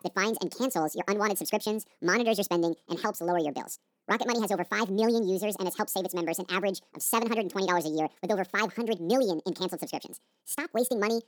that finds and cancels your unwanted subscriptions, monitors your spending, and helps lower your bills. Rocket Money has over five million users and has helped save its members an average of seven hundred and twenty dollars a year, with over five hundred million in canceled subscriptions. Stop wasting money